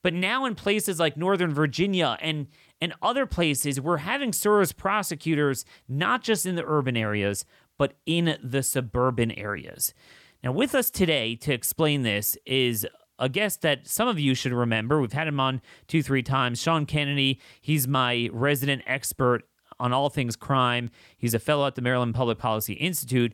But now in places like Northern Virginia and, and other places, we're having Soros prosecutors, not just in the urban areas, but in the suburban areas. Now, with us today to explain this is a guest that some of you should remember. We've had him on two, three times, Sean Kennedy. He's my resident expert. On all things crime, he's a fellow at the Maryland Public Policy Institute,